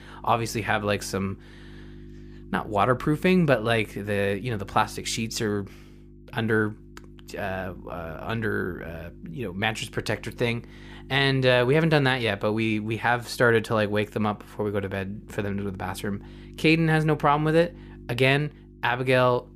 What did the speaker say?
obviously have like some not waterproofing but like the you know the plastic sheets are under uh, uh under uh you know mattress protector thing and uh we haven't done that yet but we we have started to like wake them up before we go to bed for them to do to the bathroom. Caden has no problem with it. Again, Abigail